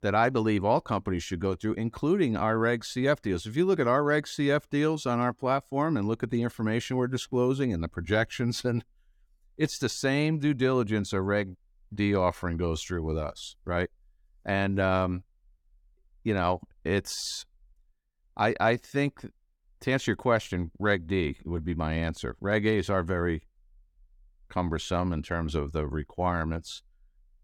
that i believe all companies should go through including our reg cf deals if you look at our reg cf deals on our platform and look at the information we're disclosing and the projections and it's the same due diligence a reg d offering goes through with us right and um, you know it's i, I think to answer your question, Reg D would be my answer. Reg A's are very cumbersome in terms of the requirements.